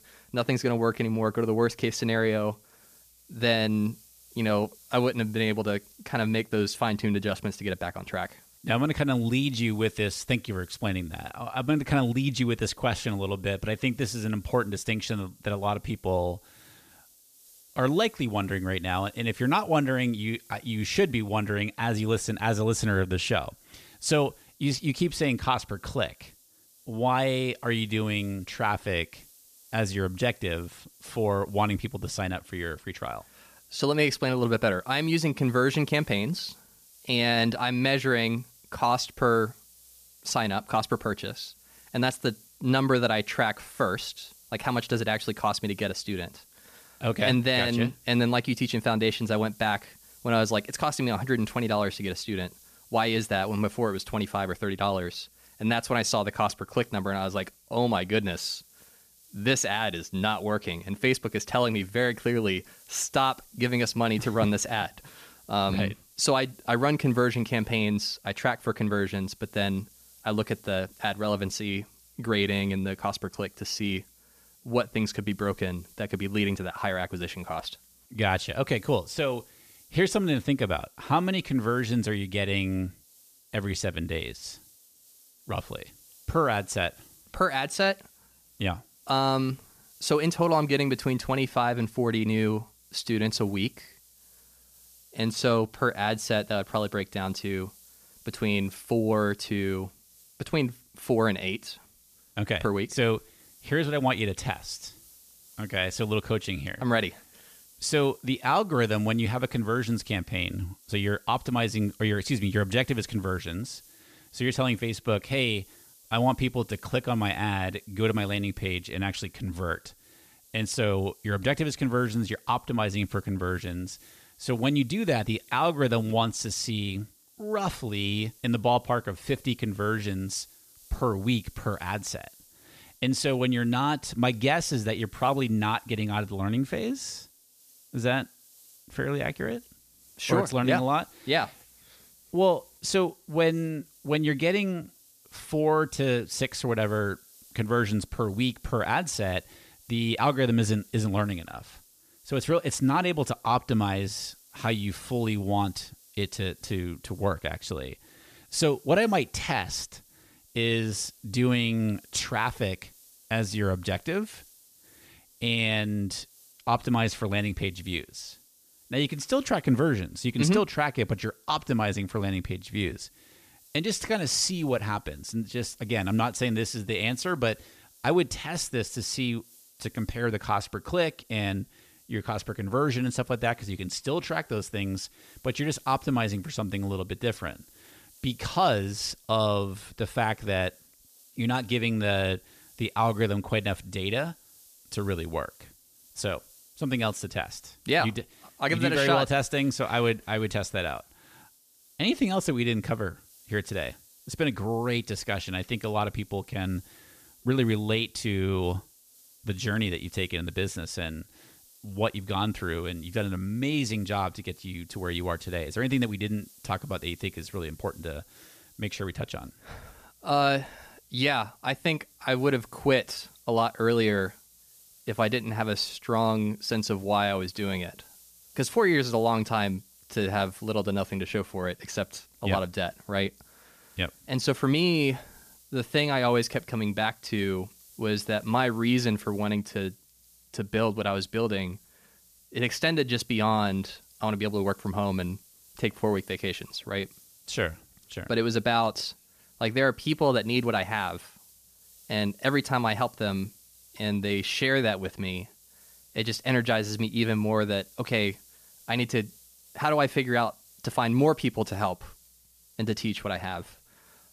nothing's going to work anymore, go to the worst case scenario, then you know I wouldn't have been able to kind of make those fine tuned adjustments to get it back on track. Now I'm going to kind of lead you with this. Thank you for explaining that. I'm going to kind of lead you with this question a little bit, but I think this is an important distinction that a lot of people are likely wondering right now and if you're not wondering you you should be wondering as you listen as a listener of the show. So you, you keep saying cost per click. Why are you doing traffic as your objective for wanting people to sign up for your free trial? So let me explain a little bit better. I'm using conversion campaigns and I'm measuring cost per sign up, cost per purchase. And that's the number that I track first, like how much does it actually cost me to get a student? Okay. And then gotcha. and then, like you teach in foundations, I went back when I was like, it's costing me $120 to get a student. Why is that? When before it was $25 or $30. And that's when I saw the cost per click number, and I was like, oh my goodness, this ad is not working. And Facebook is telling me very clearly, stop giving us money to run this ad. Um, right. so I I run conversion campaigns, I track for conversions, but then I look at the ad relevancy grading and the cost per click to see what things could be broken that could be leading to that higher acquisition cost. Gotcha. Okay, cool. So here's something to think about. How many conversions are you getting every seven days, roughly? Per ad set. Per ad set? Yeah. Um so in total I'm getting between twenty five and forty new students a week. And so per ad set that would probably break down to between four to between four and eight okay. Per week. So Here's what I want you to test. Okay. So, a little coaching here. I'm ready. So, the algorithm, when you have a conversions campaign, so you're optimizing or your, excuse me, your objective is conversions. So, you're telling Facebook, hey, I want people to click on my ad, go to my landing page and actually convert. And so, your objective is conversions. You're optimizing for conversions. So, when you do that, the algorithm wants to see roughly in the ballpark of 50 conversions per week per ad set. And so when you're not, my guess is that you're probably not getting out of the learning phase. Is that fairly accurate? Sure or it's learning yeah. a lot. Yeah. Well, so when when you're getting four to six or whatever conversions per week per ad set, the algorithm isn't isn't learning enough. So it's real it's not able to optimize how you fully want it to to, to work, actually. So what I might test. Is doing traffic as your objective and optimize for landing page views. Now, you can still track conversions. You can mm-hmm. still track it, but you're optimizing for landing page views. And just to kind of see what happens. And just again, I'm not saying this is the answer, but I would test this to see, to compare the cost per click and your cost per conversion and stuff like that, because you can still track those things, but you're just optimizing for something a little bit different because of the fact that you're not giving the the algorithm quite enough data to really work. So, something else to test. Yeah. You d- I'll give that a shot well testing, so I would I would test that out. Anything else that we didn't cover here today? It's been a great discussion. I think a lot of people can really relate to the journey that you've taken in the business and what you've gone through and you've done an amazing job to get you to where you are today. Is there anything that we didn't talk about that you think is really important to make sure we touch on? Uh yeah, I think I would have quit a lot earlier if I didn't have a strong sense of why I was doing it. Cuz 4 years is a long time to have little to nothing to show for it except a yep. lot of debt, right? Yep. And so for me, the thing I always kept coming back to was that my reason for wanting to to build what I was building, it extended just beyond. I want to be able to work from home and take four week vacations, right? Sure, sure. But it was about like, there are people that need what I have. And every time I help them and they share that with me, it just energizes me even more that, okay, I need to, how do I figure out to find more people to help and to teach what I have?